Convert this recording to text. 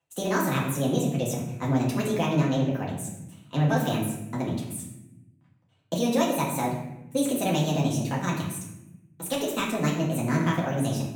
Stephen also happens to be a music producer of more than 20 Grammy nominated recordings, and we're both fans of The Matrix. If you enjoyed this episode, Please consider making a donation to our podcast. A Skeptic's Path to Enlightenment is a nonprofit organization